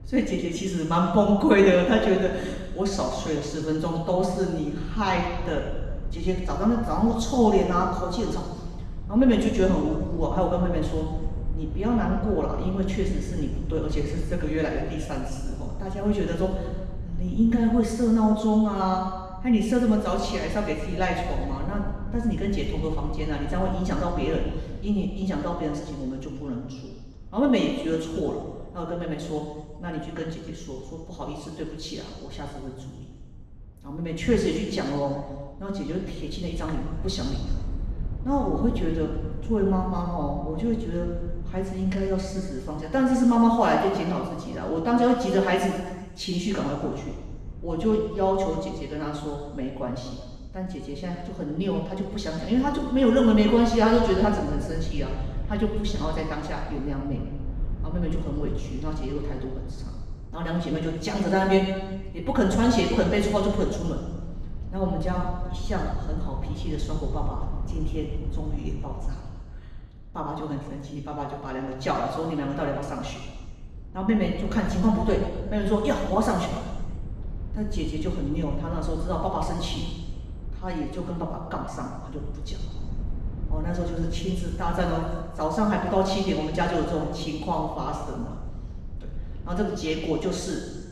所以姐姐其实蛮崩溃的，她觉得我少睡了十分钟都是你害的。姐姐早上那早上臭脸啊，口气很差，然后妹妹就觉得很无辜啊。还有我跟妹妹说，你不要难过啦，因为确实是你不对，而且是这个月来的第三次、哦、大家会觉得说，你应该会设闹钟啊，还你设这么早起来是要给自己赖床吗？那但是你跟姐同个房间啊，你这样会影响到别人，影影响到别人的事情，我们就不能做。然后妹妹也觉得错了，然后我跟妹妹说，那你去跟姐姐说，说不好意思，对不起啊，我下次会注意。然后妹妹确实也去讲了哦。然后姐姐铁青的一张脸，不想理他。那我会觉得，作为妈妈我就会觉得孩子应该要适时放下。但然，这是妈妈后来在检讨自己的。我当下又急着孩子情绪赶快过去，我就要求姐姐跟他说没关系。但姐姐现在就很拗，她就不想讲，因为她就没有认为没关系啊，她就觉得她整个很生气啊，她就不想要在当下原谅妹妹。然后妹妹就很委屈，然后姐姐又态度很差，然后两姐妹就僵着在那边，也不肯穿鞋，也不肯背书包，就不肯出门。那我们家。一向很好脾气的双果爸爸，今天终于也爆炸了。爸爸就很生气，爸爸就把两个叫来说：“你们两个到底要不要上学？”然后妹妹就看情况不对，妹妹说：“呀，我要上学。”她姐姐就很拗，她那时候知道爸爸生气了，她也就跟爸爸杠上了，她就不讲话。哦，那时候就是亲自大战哦。早上还不到七点，我们家就有这种情况发生了。对，然后这个结果就是